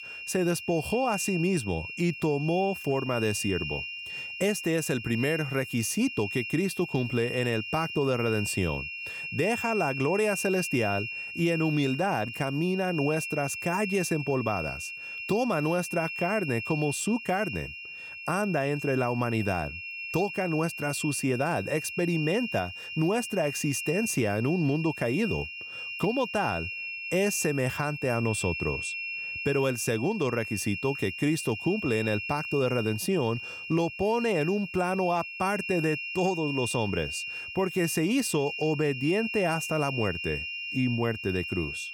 se despojó a sí mismo y tomó forma de siervo. Este es el primer requisito que Cristo cumple en el pacto de redención. Deja la gloria celestial y en humildad camina nuestras calles empolvadas. Toma nuestra carne como su carne. Anda entre la humanidad. Toca nuestra suciedad. Experimenta nuestra existencia en un mundo caído. Como tal, es semejante a nosotros. Pero el segundo requisito que Cristo cumple en el pacto de redención lo pone en un plano aparte de todos los hombres, porque se hizo obediente hasta la muerte y muerte de cruz.